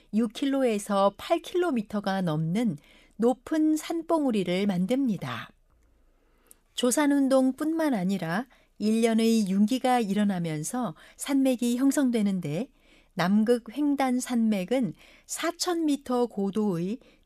6km에서 8km가 넘는 높은 산봉우리를 만듭니다. 조산운동 뿐만 아니라 1년의 융기가 일어나면서 산맥이 형성되는데 남극 횡단 산맥은 4,000m 고도의